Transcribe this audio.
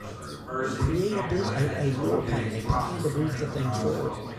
Create a biz a, a war plan, a plan to move the thing forward